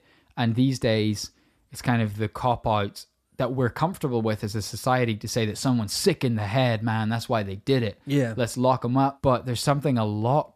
and these days it's kind of the cop out that we're comfortable with as a society to say that someone's sick in the head man that's why they did it yeah let's lock them up but there's something a lot